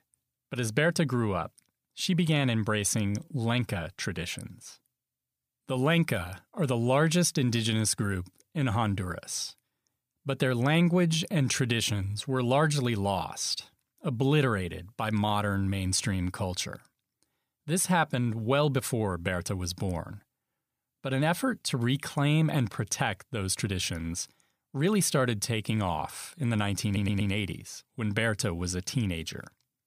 but as Berta grew up, she began embracing Lenca traditions. The Lenca are the largest indigenous group in Honduras, but their language and traditions were largely lost, obliterated by modern mainstream culture. This happened well before Berta was born. But an effort to reclaim and protect those traditions really started taking off in the 1980s when Berta was a teenager.